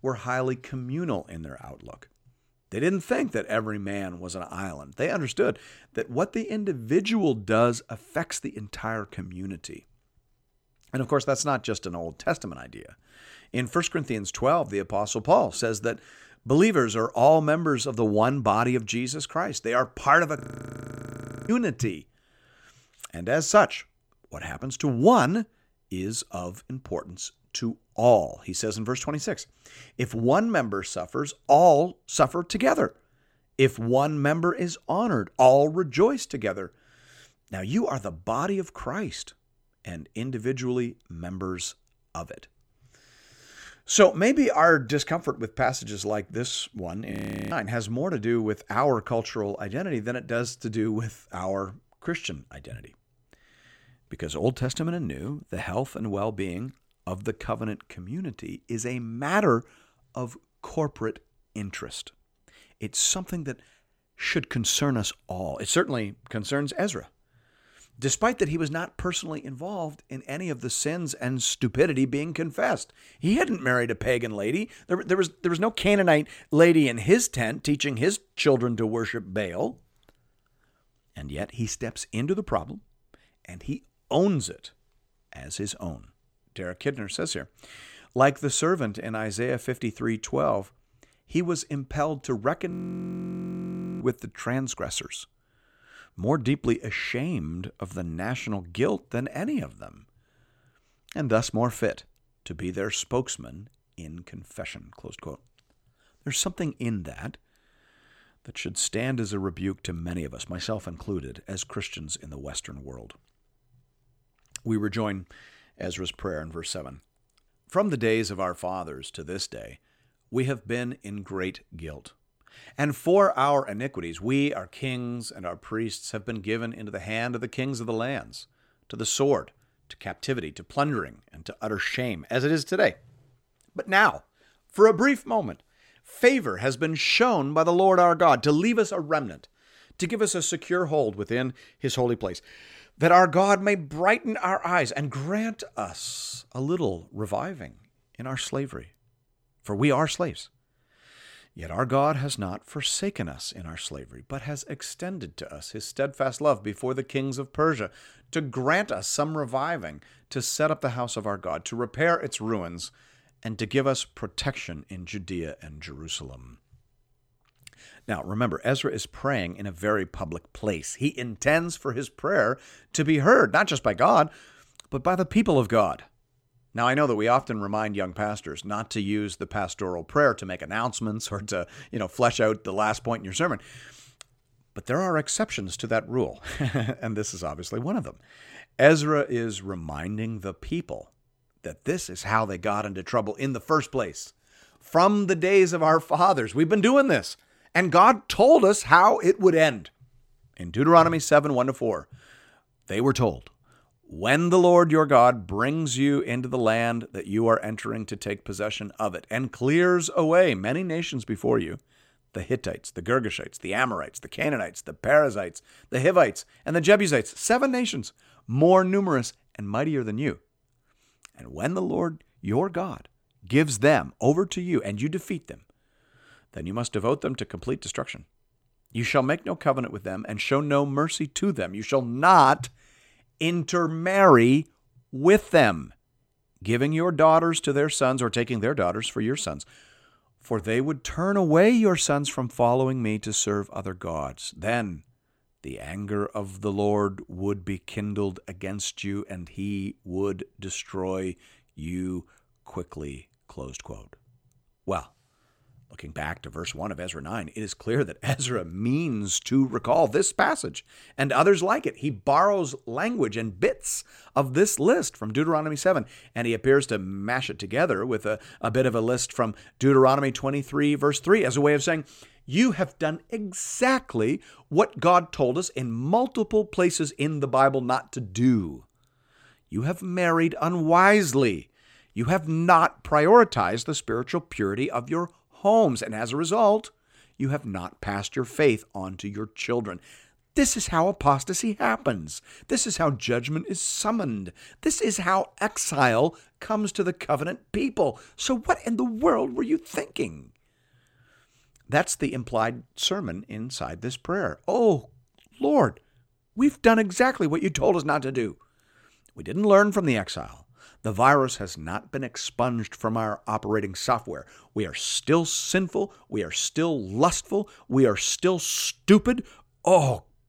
were highly communal in their outlook. They didn't think that every man was an island, they understood that what the individual does affects the entire community. And of course, that's not just an Old Testament idea. In 1 Corinthians 12, the Apostle Paul says that believers are all members of the one body of Jesus Christ. They are part of a community. And as such, what happens to one is of importance to all. He says in verse 26 If one member suffers, all suffer together. If one member is honored, all rejoice together. Now you are the body of Christ. And individually, members of it. So maybe our discomfort with passages like this one in 9 has more to do with our cultural identity than it does to do with our Christian identity. Because Old Testament and New, the health and well being of the covenant community is a matter of corporate interest. It's something that should concern us all. It certainly concerns Ezra despite that he was not personally involved in any of the sins and stupidity being confessed he hadn't married a pagan lady there, there, was, there was no canaanite lady in his tent teaching his children to worship baal. and yet he steps into the problem and he owns it as his own derek kidner says here like the servant in isaiah fifty three twelve he was impelled to reckon with the transgressors. More deeply ashamed of the national guilt than any of them, and thus more fit to be their spokesman in confession. Quote. There's something in that that should stand as a rebuke to many of us, myself included, as Christians in the Western world. We rejoin Ezra's prayer in verse 7. From the days of our fathers to this day, we have been in great guilt. And for our iniquities, we, our kings and our priests, have been given into the hand of the kings of the lands, to the sword, to captivity, to plundering, and to utter shame, as it is today. But now, for a brief moment, favor has been shown by the Lord our God to leave us a remnant, to give us a secure hold within his holy place, that our God may brighten our eyes and grant us a little reviving in our slavery. For we are slaves. Yet our God has not forsaken us in our slavery, but has extended to us his steadfast love before the kings of Persia to grant us some reviving, to set up the house of our God, to repair its ruins, and to give us protection in Judea and Jerusalem. Now, remember, Ezra is praying in a very public place. He intends for his prayer to be heard, not just by God, but by the people of God. Now, I know that we often remind young pastors not to use the pastoral prayer to make announcements or to, you know, flesh out the last point in your sermon, but there are exceptions to that rule, and this is obviously one of them. Ezra is reminding the people that this is how they got into trouble in the first place. From the days of our fathers, we've been doing this, and God told us how it would end. In Deuteronomy 7, 1-4, they were told, when the Lord your God brings you into the land that you are entering to take possession of it, and clears away many nations before you the Hittites, the Girgashites, the Amorites, the Canaanites, the Perizzites, the Hivites, and the Jebusites, seven nations more numerous and mightier than you. And when the Lord your God gives them over to you and you defeat them, then you must devote them to complete destruction. You shall make no covenant with them and show no mercy to them. You shall not Intermarry with them, giving your daughters to their sons or taking their daughters for your sons, for they would turn away your sons from following me to serve other gods. Then the anger of the Lord would be kindled against you, and he would destroy you quickly. Closed quote. Well, looking back to verse one of ezra nine it is clear that ezra means to recall this passage and others like it he borrows language and bits of this list from deuteronomy seven and he appears to mash it together with a, a bit of a list from deuteronomy twenty three verse three as a way of saying you have done exactly what god told us in multiple places in the bible not to do you have married unwisely you have not prioritized the spiritual purity of your Homes, and as a result, you have not passed your faith on to your children. This is how apostasy happens. This is how judgment is summoned. This is how exile comes to the covenant people. So, what in the world were you thinking? That's the implied sermon inside this prayer. Oh, Lord, we've done exactly what you told us not to do. We didn't learn from the exile. The virus has not been expunged from our operating software. We are still sinful. We are still lustful. We are still stupid. Oh,